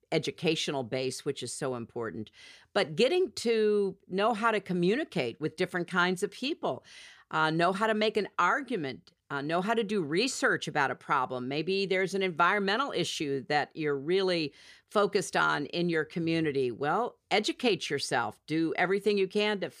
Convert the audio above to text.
educational base, which is so important, but getting to know how to communicate with different kinds of people. Uh, know how to make an argument, uh, know how to do research about a problem. Maybe there's an environmental issue that you're really focused on in your community. Well, educate yourself. Do everything you can to